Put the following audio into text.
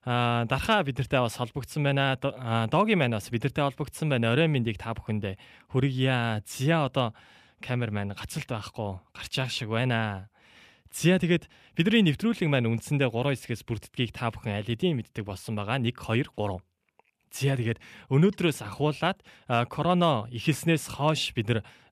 дархаа бидэртэй бас холбогдсон байна. Доогийн маань бас бидэртэй холбогдсон байна. Оройн миньд та бүхэндээ хүргье. Зяа одоо Кэмерман гацалт байхгүй гарчааш шиг байнаа. Зяа тэгэхэд бидний нэвтрүүлгийг маань үндсэндээ 3 хэсгээс бүрддгийг та бүхэн аль хэдийн мэддэг болсон байгаа. 1 2 3. Зяа тэгэхэд өнөөдрөөс анхуулаад короно ихэлснээс хойш бид э,